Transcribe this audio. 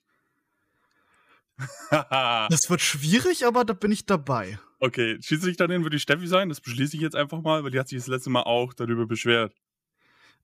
das wird schwierig, aber da bin ich dabei. Okay, Schiedsrichterin würde Steffi sein, das beschließe ich jetzt einfach mal, weil die hat sich das letzte Mal auch darüber beschwert.